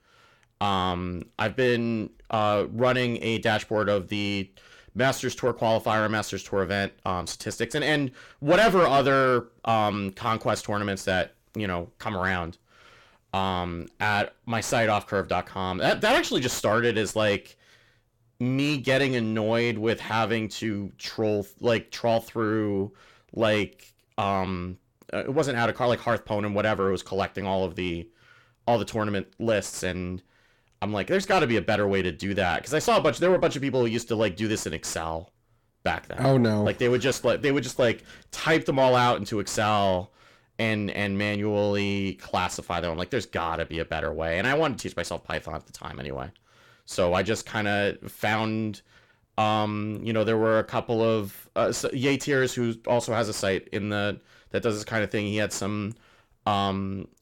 Um, I've been uh, running a dashboard of the Masters Tour qualifier, Masters Tour event um, statistics, and and whatever other um, conquest tournaments that you know come around um, at my site offcurve.com. That that actually just started as like me getting annoyed with having to troll like troll through like um it wasn't out of car like hearthstone and whatever it was collecting all of the all the tournament lists and i'm like there's got to be a better way to do that because i saw a bunch there were a bunch of people who used to like do this in excel back then oh no like they would just like they would just like type them all out into excel and and manually classify them I'm like there's got to be a better way and i wanted to teach myself python at the time anyway so I just kind of found, um, you know, there were a couple of uh, so tears who also has a site in the that does this kind of thing. He had some, um,